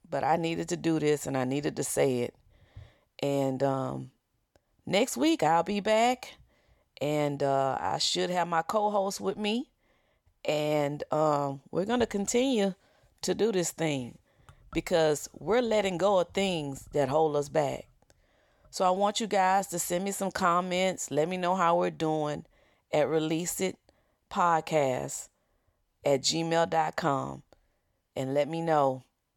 but I needed to do this and I needed to say it and um Next week, I'll be back and uh, I should have my co-host with me and um, we're going to continue to do this thing because we're letting go of things that hold us back. So I want you guys to send me some comments. Let me know how we're doing at release it podcast at com, and let me know